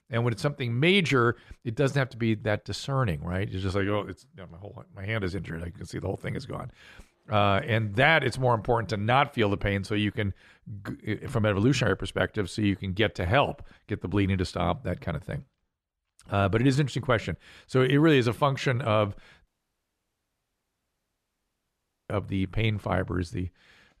And when it's something major, it doesn't have to be that discerning, right? It's just like, oh, it's yeah, my whole, my hand is injured. I can see the whole thing is gone. Uh, and that it's more important to not feel the pain. So you can, from an evolutionary perspective, so you can get to help get the bleeding to stop that kind of thing. Uh, but it is an interesting question so it really is a function of the of the pain fibers the uh